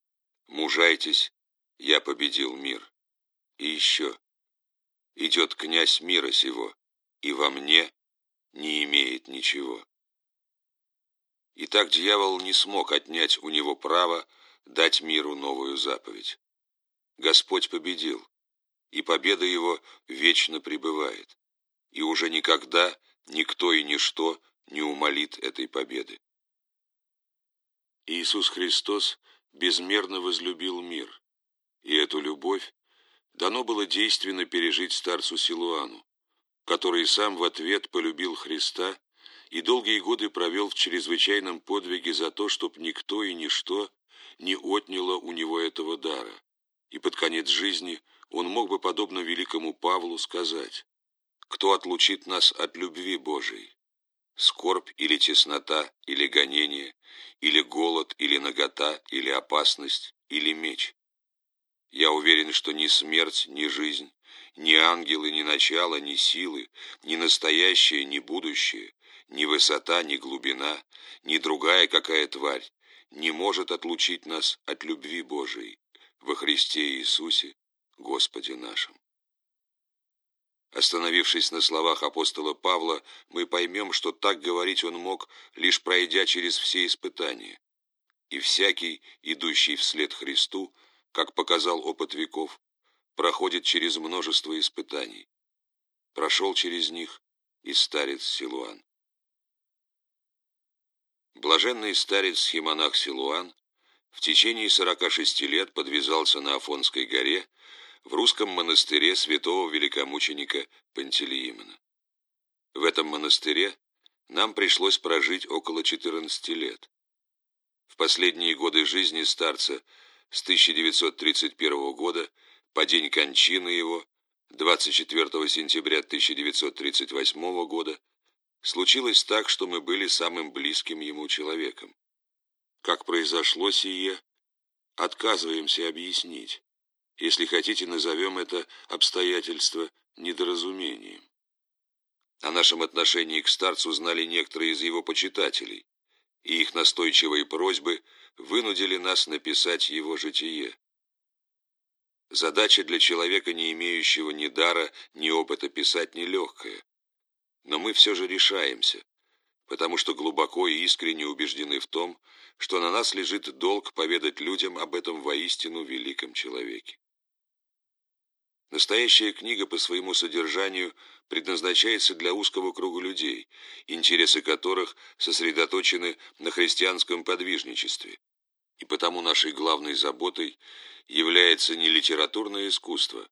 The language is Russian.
«Мужайтесь, я победил мир!» И еще. «Идет князь мира сего, и во мне не имеет ничего. И так дьявол не смог отнять у него право дать миру новую заповедь. Господь победил, и победа его вечно пребывает, и уже никогда никто и ничто не умолит этой победы. Иисус Христос безмерно возлюбил мир, и эту любовь дано было действенно пережить старцу Силуану, который сам в ответ полюбил Христа и долгие годы провел в чрезвычайном подвиге за то, чтобы никто и ничто не отняло у него этого дара. И под конец жизни он мог бы, подобно великому Павлу, сказать, «Кто отлучит нас от любви Божией? Скорбь или теснота, или гонение, или голод, или нагота, или опасность, или меч? Я уверен, что ни смерть, ни жизнь, ни ангелы, ни начало, ни силы, ни настоящее, ни будущее, ни высота, ни глубина, ни другая какая тварь не может отлучить нас от любви Божией во Христе Иисусе, Господе нашем. Остановившись на словах апостола Павла, мы поймем, что так говорить он мог, лишь пройдя через все испытания. И всякий, идущий вслед Христу, как показал опыт веков, проходит через множество испытаний. Прошел через них и старец Силуан. Блаженный старец Химонах Силуан в течение 46 лет подвязался на Афонской горе в русском монастыре святого великомученика Пантелеимона. В этом монастыре нам пришлось прожить около 14 лет. В последние годы жизни старца с 1931 года по день кончины его, 24 сентября 1938 года, случилось так, что мы были самым близким ему человеком. Как произошло Сие, отказываемся объяснить. Если хотите, назовем это обстоятельство недоразумением. О нашем отношении к старцу знали некоторые из его почитателей, и их настойчивые просьбы вынудили нас написать его житие. Задача для человека, не имеющего ни дара, ни опыта писать, нелегкая. Но мы все же решаемся, потому что глубоко и искренне убеждены в том, что на нас лежит долг поведать людям об этом воистину великом человеке. Настоящая книга по своему содержанию предназначается для узкого круга людей, интересы которых сосредоточены на христианском подвижничестве и потому нашей главной заботой является не литературное искусство,